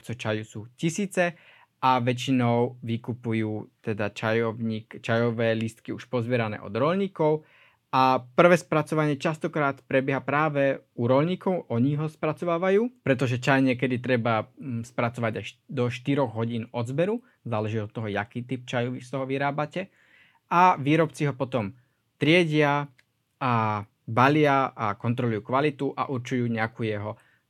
čaju sú tisíce a väčšinou vykupujú teda čajovník, čajové listky už pozbierané od rolníkov, a prvé spracovanie častokrát prebieha práve u rolníkov, oni ho spracovávajú, pretože čaj niekedy treba spracovať aj do 4 hodín od zberu, záleží od toho, aký typ čaju vy z toho vyrábate. A výrobci ho potom triedia a balia a kontrolujú kvalitu a určujú nejakú jeho